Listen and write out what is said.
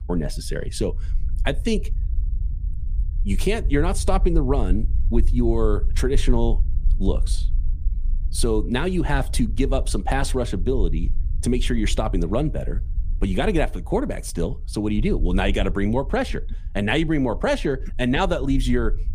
were necessary. So i think you can't you're not stopping the run with your traditional looks so now you have to give up some pass rush ability to make sure you're stopping the run better but you got to get after the quarterback still so what do you do well now you got to bring more pressure and now you bring more pressure and now that leaves your